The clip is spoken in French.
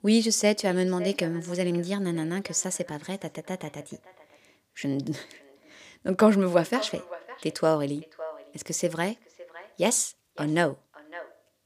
Oui, je sais, tu vas me demander que vous allez me dire nanana que ça c'est pas vrai, tatatatati. Ne... Donc quand je me vois faire, je fais tais-toi Aurélie, est-ce que c'est vrai Yes or no